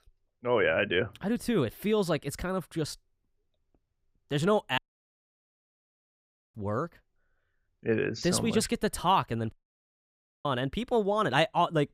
oh yeah i do i do too it feels like it's kind of just there's no effort work it is since so we much. just get to talk and then fun and people want it i like